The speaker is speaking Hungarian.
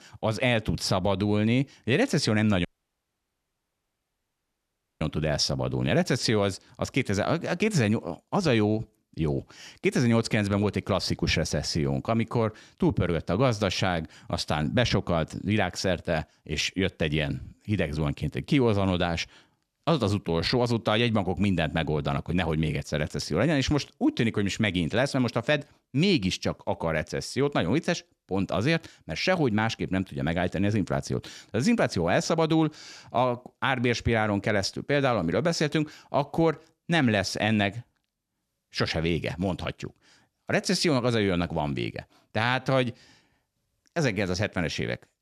az el tud szabadulni, de recesszió nem nagyon tud elszabadulni. A recesszió az, az, 2000, 2000, az a jó jó. 2008 ben volt egy klasszikus recessziónk, amikor túlperült a gazdaság, aztán besokalt világszerte, és jött egy ilyen hidegzónként egy kihozanodás. Az az utolsó, azóta, a egy bankok mindent megoldanak, hogy nehogy még egyszer recesszió legyen. És most úgy tűnik, hogy is megint lesz, mert most a Fed mégiscsak akar recessziót. Nagyon vicces, pont azért, mert sehogy másképp nem tudja megállítani az inflációt. Tehát az infláció ha elszabadul, az spirálon keresztül például, amiről beszéltünk, akkor nem lesz ennek sose vége, mondhatjuk. A recessziónak azért jönnek, van vége. Tehát, hogy ezek ez 70-es évek.